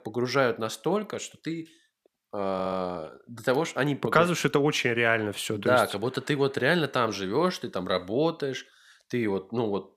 погружают настолько, что ты а, для того, чтобы они... Погружают... Показываешь что это очень реально все, Да, есть... как будто ты вот реально там живешь, ты там работаешь, ты вот, ну вот,